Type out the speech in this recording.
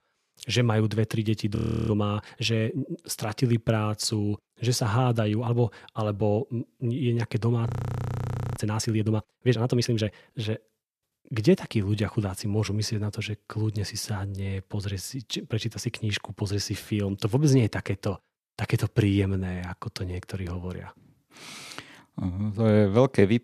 že majú dve, tri deti doma, že stratili prácu. Že sa hádajú, alebo, alebo je nejaké domáce násilie doma. Vieš a na to myslím, že, že kde takí ľudia chudáci môžu myslieť na to, že kľudne si sadne, pozrie si, prečíta si knižku, pozrie si film, to vôbec nie je takéto, takéto príjemné, ako to niektorí hovoria. To je veľké